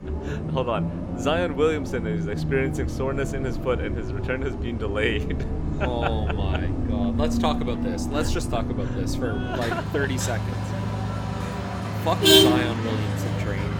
hold on. Zion Williamson is experiencing soreness in his foot and his return has been delayed. oh my God. Let's talk about this. Let's just talk about this for like 30 seconds. Fuck the Zion Williamson train.